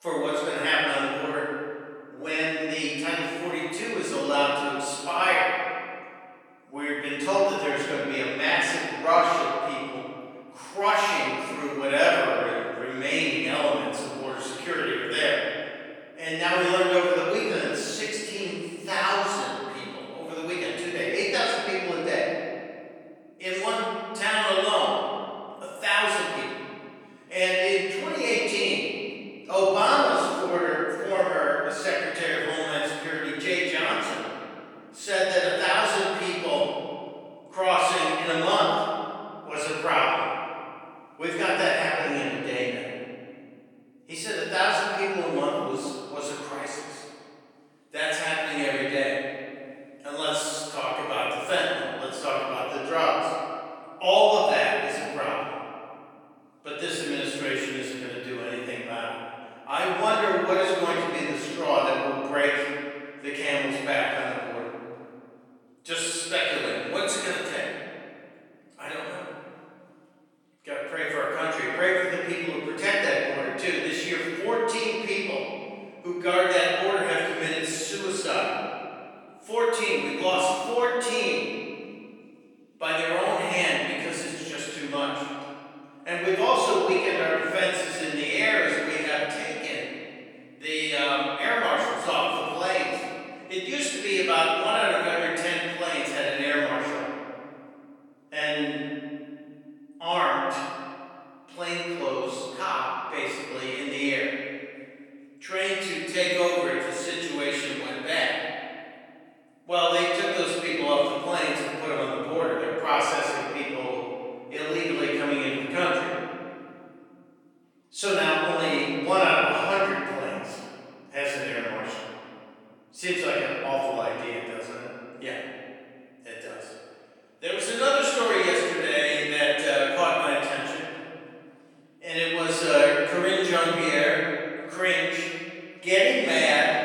for what's going to happen on the border when the title 42 is allowed to expire we've been told that there's going to be a massive rush of people crushing through whatever remaining elements of border security are there and now we learned over the weekend it's 16,000 people over the weekend two days 8,000 people a day in one Town alone, a thousand people, and in 2018, Obama's former former Secretary of Homeland Security Jay Johnson said that a thousand people crossing in a month was a problem. We've got that happening in a day now. He said a thousand people a month was was a crisis. That's happening every day, and let's talk about the fentanyl. Let's talk about the drugs. All of that is a problem. But this administration isn't going to do anything about it. I wonder what is going to be the straw that will break the camel's back on the border. Just speculating. What's it going to take? I don't know. Got to pray for our country. Pray for the people who protect that border, too. This year, 14 people who guard that border have committed suicide. 14. We've lost 14. By their own hand, because it's just too much, and we've also weakened our defenses in the air as we have taken the um, air marshals off the planes. It used to be about one out of every ten planes had an air marshal and armed, plainclothes cop, basically in the air, trained to take over if a situation went bad. Well, they took those people off the planes and put them on the border. They're processing people illegally coming into the country. So now only one out of a hundred planes has an air marshal. Seems like an awful idea, doesn't it? Yeah, it does. There was another story yesterday that uh, caught my attention, and it was uh, Corinne Jean Pierre, cringe, getting mad